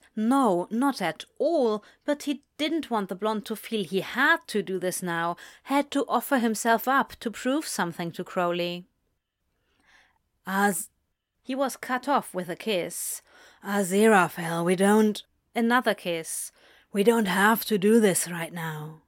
no not at all but he didn't want the blonde to feel he had to do this now had to offer himself up to prove something to crowley az he was cut off with a kiss aziraphale we don't another kiss. We don't have to do this right now.